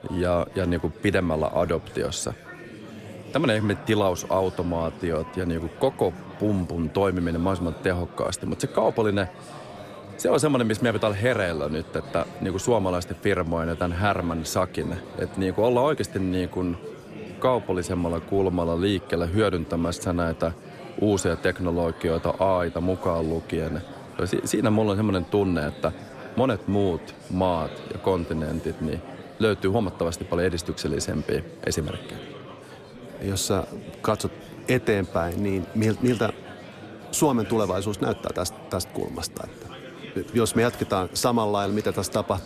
ja, ja niin kuin pidemmällä adoptiossa. Tällainen ihminen tilausautomaatiot ja niin kuin koko pumpun toimiminen mahdollisimman tehokkaasti, mutta se kaupallinen se on semmoinen, missä meidän pitää olla hereillä nyt, että niin suomalaisten firmojen ja tämän härmän sakin, että niin ollaan oikeasti niin kuin, kaupallisemmalla kulmalla liikkeellä hyödyntämässä näitä uusia teknologioita, aita mukaan lukien. Si- siinä mulla on semmoinen tunne, että monet muut maat ja kontinentit niin löytyy huomattavasti paljon edistyksellisempiä esimerkkejä. Jos sä katsot eteenpäin, niin mil- miltä Suomen tulevaisuus näyttää tästä, tästä kulmasta, että... Jos me jatketaan samalla lailla, mitä tässä